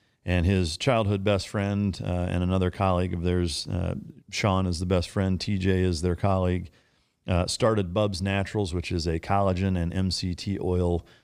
And his childhood best friend uh, and another colleague of theirs, uh, Sean, is the best friend. TJ is their colleague. Uh, started Bubs Naturals, which is a collagen and MCT oil